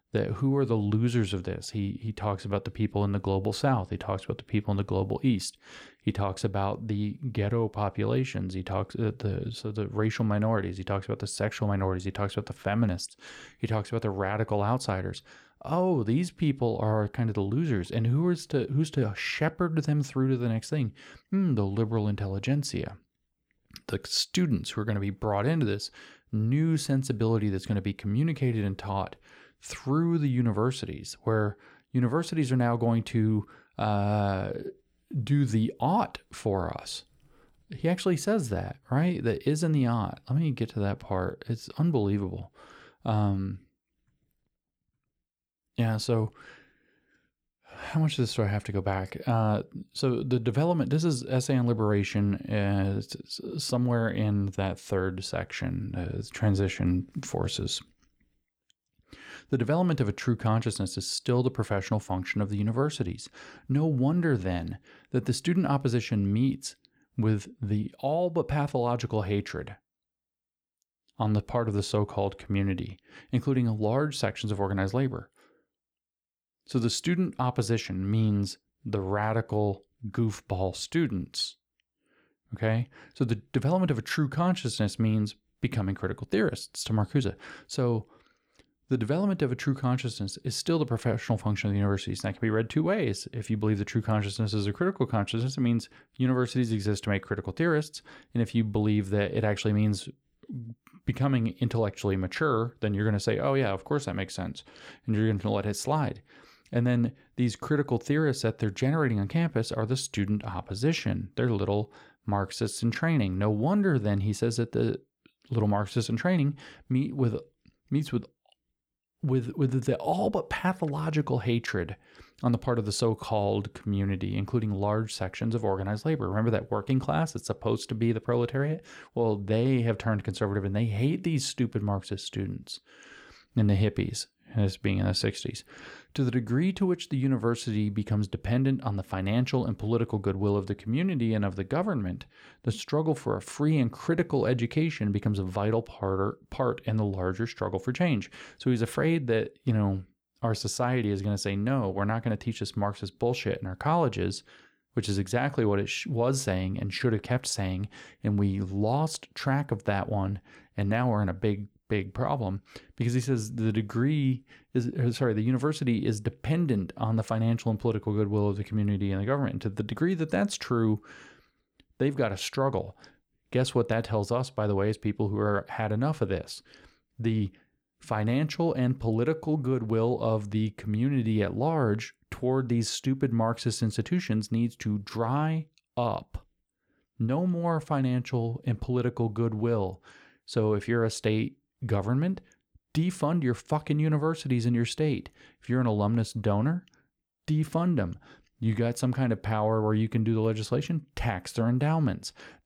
That who are the losers of this he, he talks about the people in the global south he talks about the people in the global east he talks about the ghetto populations he talks uh, the, so the racial minorities he talks about the sexual minorities he talks about the feminists he talks about the radical outsiders oh these people are kind of the losers and who is to who's to shepherd them through to the next thing mm, the liberal intelligentsia the students who are going to be brought into this new sensibility that's going to be communicated and taught through the universities, where universities are now going to uh, do the ought for us. He actually says that, right? That is in the ought. Let me get to that part. It's unbelievable. Um, yeah, so how much of this do I have to go back? Uh, so the development, this is Essay on Liberation, and somewhere in that third section, uh, Transition Forces the development of a true consciousness is still the professional function of the universities no wonder then that the student opposition meets with the all but pathological hatred on the part of the so-called community including large sections of organized labor so the student opposition means the radical goofball students okay so the development of a true consciousness means becoming critical theorists to marcuse so the development of a true consciousness is still the professional function of the universities. And that can be read two ways. If you believe the true consciousness is a critical consciousness, it means universities exist to make critical theorists. And if you believe that it actually means becoming intellectually mature, then you're gonna say, oh yeah, of course that makes sense. And you're gonna let it slide. And then these critical theorists that they're generating on campus are the student opposition. They're little Marxists in training. No wonder then he says that the little Marxists in training meet with meets with with, with the all but pathological hatred on the part of the so-called community including large sections of organized labor remember that working class it's supposed to be the proletariat well they have turned conservative and they hate these stupid marxist students and the hippies as being in the '60s, to the degree to which the university becomes dependent on the financial and political goodwill of the community and of the government, the struggle for a free and critical education becomes a vital part or part in the larger struggle for change. So he's afraid that you know our society is going to say no, we're not going to teach this Marxist bullshit in our colleges, which is exactly what it sh- was saying and should have kept saying, and we lost track of that one, and now we're in a big big problem because he says the degree is sorry the university is dependent on the financial and political goodwill of the community and the government and to the degree that that's true they've got to struggle guess what that tells us by the way is people who are had enough of this the financial and political goodwill of the community at large toward these stupid marxist institutions needs to dry up no more financial and political goodwill so if you're a state government defund your fucking universities in your state if you're an alumnus donor defund them you got some kind of power where you can do the legislation tax their endowments